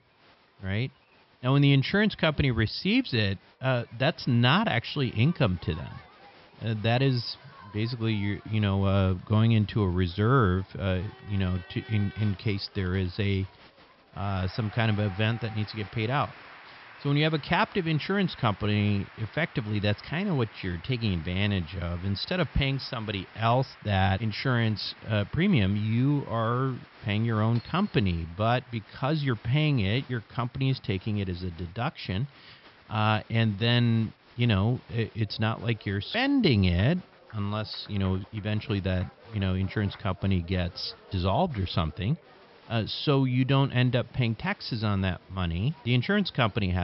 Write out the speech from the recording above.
right? Now, when the insurance company receives it, uh, that's not actually income to them. Uh, that is. Basically, you're, you know, uh, going into a reserve, uh, you know, to in, in case there is a uh, some kind of event that needs to get paid out. So when you have a captive insurance company, effectively, that's kind of what you're taking advantage of. Instead of paying somebody else that insurance uh, premium, you are paying your own company. But because you're paying it, your company is taking it as a deduction. Uh, and then, you know, it, it's not like you're spending it unless, you know, eventually that, you know, insurance company gets dissolved or something, uh, so you don't end up paying taxes on that money. The insurance company